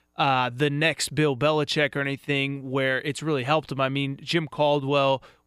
Uh, the next Bill Belichick, or anything where it's really helped him. I mean, Jim Caldwell,